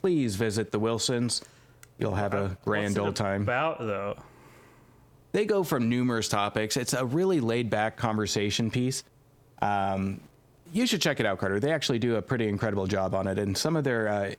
visit the Wilsons. You'll have a grand old time. About though, time. they go from numerous topics. It's a really laid back conversation piece. Um, you should check it out, Carter. They actually do a pretty incredible job on it, and some of their uh,